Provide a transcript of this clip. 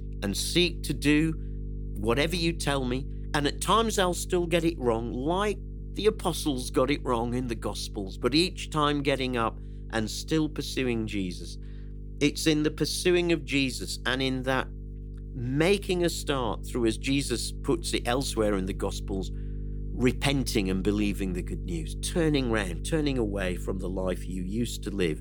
and seek to do whatever you tell me and at times i'll still get it wrong like the apostles got it wrong in the gospels but each time getting up and still pursuing jesus it's in the pursuing of jesus and in that making a start through as jesus puts it elsewhere in the gospels repenting and believing the good news turning round turning away from the life you used to